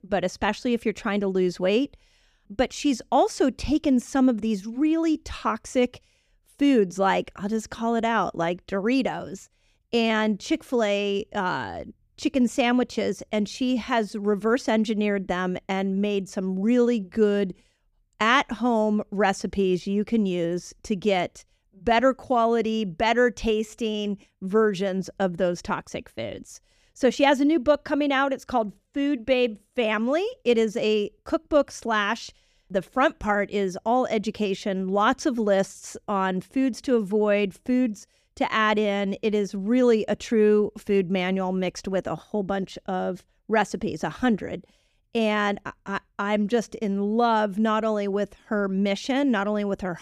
but especially if you're trying to lose weight, but she's also taken some of these really toxic Foods like, I'll just call it out, like Doritos and Chick fil A uh, chicken sandwiches. And she has reverse engineered them and made some really good at home recipes you can use to get better quality, better tasting versions of those toxic foods. So she has a new book coming out. It's called Food Babe Family. It is a cookbook slash the front part is all education, lots of lists on foods to avoid, foods to add in. It is really a true food manual mixed with a whole bunch of recipes, a hundred. And I, I'm just in love not only with her mission, not only with her